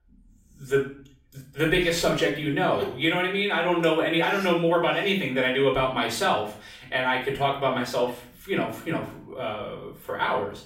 the the biggest subject you know you know what i mean i don't know any i don't know more about anything than i do about myself and i can talk about myself you know you know uh for hours